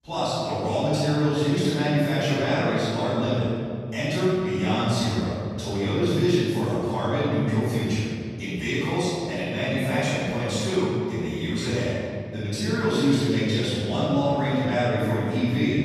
Plus, the raw materials used to manufacture batteries are limited. Enter Beyond Zero Toyota's vision for a carbon neutral future. In vehicles and in manufacturing plants, too, in the years ahead. The materials used to make just one long range battery for an EV